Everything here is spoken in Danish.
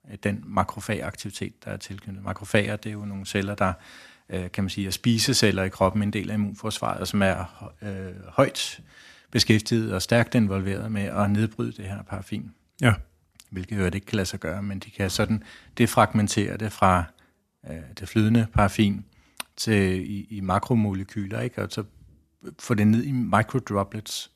den makrofagaktivitet, der er tilknyttet. Makrofager, det er jo nogle celler, der kan man sige, at spise celler i kroppen en del af immunforsvaret, som er højt beskæftiget og stærkt involveret med at nedbryde det her paraffin. Ja. Hvilket jo det ikke kan lade sig gøre, men de kan sådan defragmentere det fra det flydende paraffin til, i, makromolekyler, ikke? og så få det ned i microdroplets